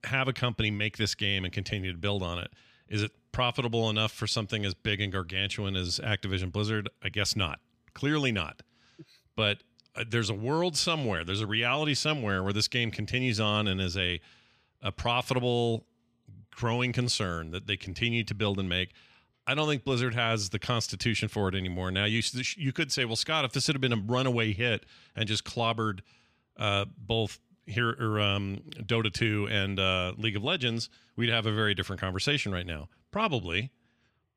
have a company make this game and continue to build on it. Is it profitable enough for something as big and gargantuan as Activision Blizzard? I guess not. Clearly not. But there's a world somewhere. There's a reality somewhere where this game continues on and is a a profitable, growing concern that they continue to build and make. I don't think Blizzard has the constitution for it anymore. Now you you could say, well, Scott, if this had been a runaway hit and just clobbered uh, both here or, um, Dota two and uh, League of Legends, we'd have a very different conversation right now, probably.